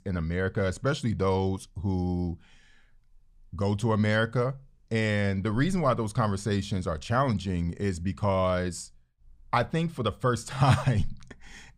in america especially those who go to america and the reason why those conversations are challenging is because i think for the first time